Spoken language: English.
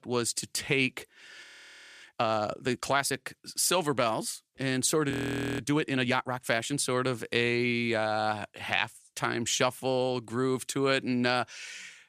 was to take uh, the classic Silver Bells and sort of do it in a yacht rock fashion, sort of a uh, halftime shuffle groove to it. And uh,